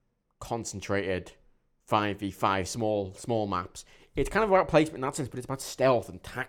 concentrated 5v5 small, small maps. It's kind of about placement in that sense, but it's about stealth and